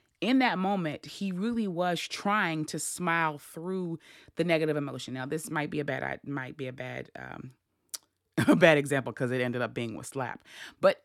in that moment he really was trying to smile through the negative emotion now this might be a bad i might be a bad um a bad example because it ended up being with slap but